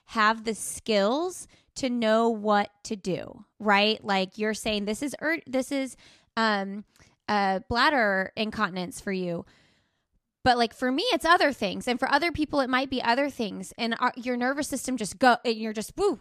have the skills to know what to do right like you're saying this is er- this is um a bladder incontinence for you but like for me, it's other things, and for other people, it might be other things. And our, your nervous system just go, and you're just woo.